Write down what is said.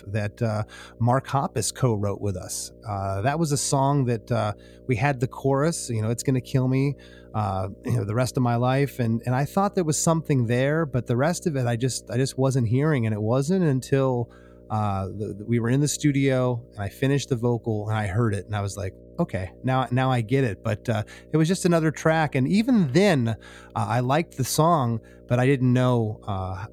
that, uh, Mark Hoppus co-wrote with us. Uh, that was a song that, uh, we had the chorus, you know, it's going to kill me, uh, you know, the rest of my life. And, and I thought there was something there, but the rest of it, I just, I just wasn't hearing. And it wasn't until, uh, the, we were in the studio and I finished the vocal and I heard it. And I was like, Okay, now now I get it. But uh, it was just another track, and even then, uh, I liked the song, but I didn't know